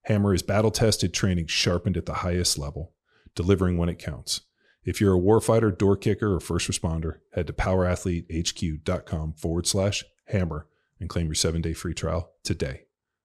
Hammer is battle-tested training sharpened at the highest level, delivering when it counts. If you're a warfighter, door kicker, or first responder, head to powerathletehq.com forward slash hammer and claim your seven-day free trial today.